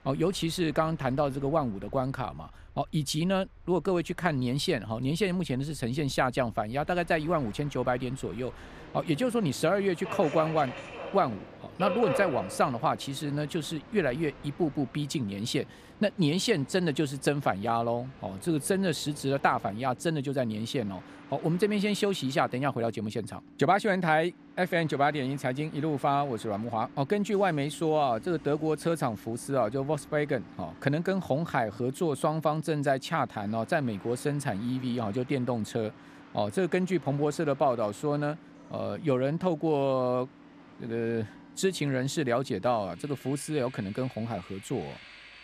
哦，尤其是刚刚谈到这个万五的关卡嘛，以及呢，如果各位去看年线，哈，年线目前是呈现下降反压，大概在一万五千九百点左右，好，也就是说你十二月去扣关万。万五，好，那如果你再往上的话，其实呢，就是越来越一步步逼近年限。那年限真的就是真反压喽，好，这个真的实质的大反压，真的就在年限哦。好，我们这边先休息一下，等一下回到节目现场。九八新闻台 FM 九八点一财经一路发，我是阮木华。哦，根据外媒说啊，这个德国车厂福斯啊，就 Volkswagen，哦，可能跟红海合作，双方正在洽谈哦，在美国生产 EV，哦，就电动车哦。这个、根据彭博社的报道说呢，呃，有人透过。这个知情人士了解到，啊，这个福斯有可能跟红海合作